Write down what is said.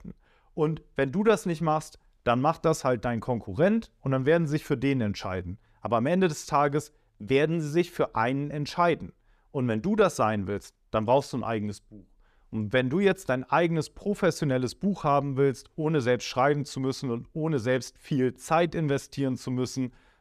Und wenn du das nicht machst, dann macht das halt dein Konkurrent und dann werden sie sich für den entscheiden. Aber am Ende des Tages werden sie sich für einen entscheiden. Und wenn du das sein willst, dann brauchst du ein eigenes Buch. Und wenn du jetzt dein eigenes professionelles Buch haben willst, ohne selbst schreiben zu müssen und ohne selbst viel Zeit investieren zu müssen,